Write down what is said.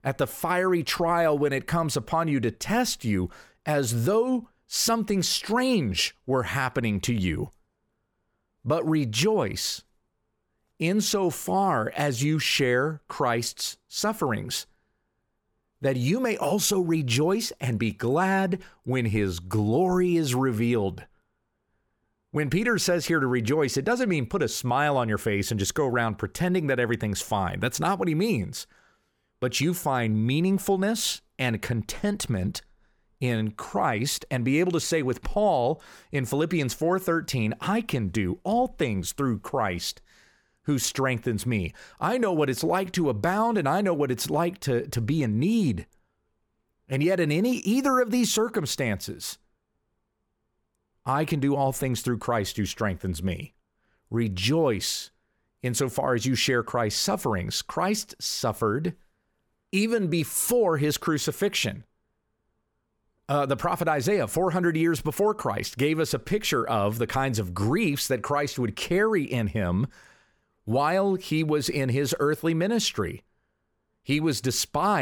at the fiery trial when it comes upon you to test you as though something strange were happening to you. But rejoice insofar as you share Christ's sufferings that you may also rejoice and be glad when his glory is revealed. When Peter says here to rejoice, it doesn't mean put a smile on your face and just go around pretending that everything's fine. That's not what he means. But you find meaningfulness and contentment in Christ and be able to say with Paul in Philippians 4:13, I can do all things through Christ. Who strengthens me? I know what it's like to abound, and I know what it's like to, to be in need. And yet, in any either of these circumstances, I can do all things through Christ who strengthens me. Rejoice, insofar as you share Christ's sufferings. Christ suffered even before His crucifixion. Uh, the prophet Isaiah, four hundred years before Christ, gave us a picture of the kinds of griefs that Christ would carry in Him. While he was in his earthly ministry, he was